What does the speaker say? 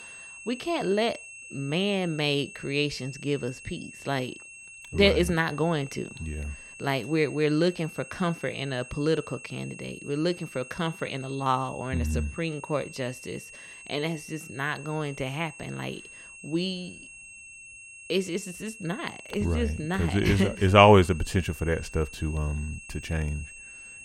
we can't let man-made creations give us peace. Like right. that is not going to. Yeah. Like we're we're looking for comfort in a political candidate. We're looking for comfort in the law or in mm-hmm. a Supreme Court justice, and that's just not going to happen. Like we, it's, it's, it's, not. it's right. just not. It's just not. It's always the potential for that stuff to um to change.